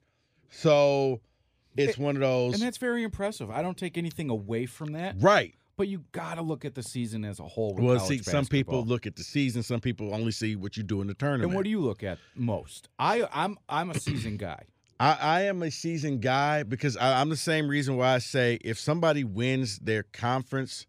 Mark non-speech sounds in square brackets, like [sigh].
So. It's it, one of those, and that's very impressive. I don't take anything away from that, right? But you got to look at the season as a whole. Well, see, some basketball. people look at the season; some people only see what you do in the tournament. And what do you look at most? I, I'm I'm a [clears] season guy. I, I am a season guy because I, I'm the same reason why I say if somebody wins their conference